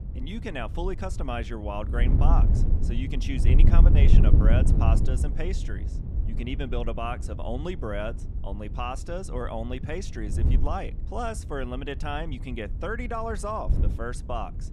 And you can now fully customize your Wild Grain box, so you can choose any combination of breads, pastas, and pastries you can even build a box of only breads only pastas or only pastries if you'd like plus for a limited time you can get $30 off the first box